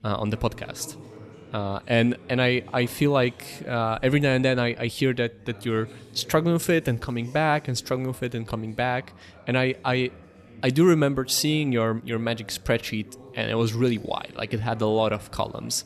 uh, on the podcast. Uh, and and I, I feel like uh, every now and then I, I hear that that you're struggling with it and coming back and struggling with it and coming back. And I I, I do remember seeing your, your magic spreadsheet and it was really wide, like it had a lot of columns.